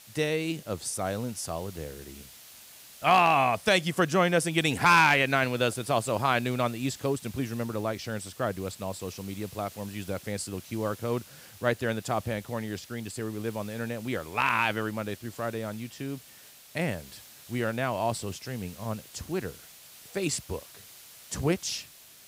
day of silent solidarity ah oh, thank you for joining us and getting high at nine with us it's also high noon on the east coast and please remember to like share and subscribe to us on all social media platforms use that fancy little qr code right there in the top hand corner of your screen to say where we live on the internet we are live every monday through friday on youtube and we are now also streaming on twitter facebook twitch